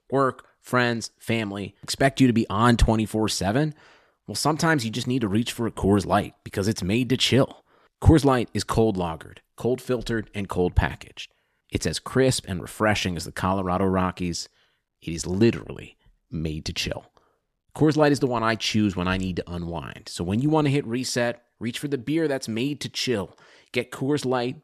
Work, friends, family, expect you to be on 24 7. Well, sometimes you just need to reach for a Coors Light because it's made to chill. Coors Light is cold lagered, cold filtered, and cold packaged. It's as crisp and refreshing as the Colorado Rockies. It is literally made to chill. Coors Light is the one I choose when I need to unwind. So when you want to hit reset, Reach for the beer that's made to chill. Get Coors Light